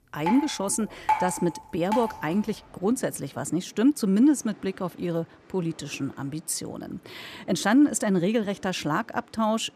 eingeschossen, dass mit Baerbock eigentlich grundsätzlich was nicht stimmt, zumindest mit Blick auf ihre politischen Ambitionen. Entstanden ist ein regelrechter Schlag.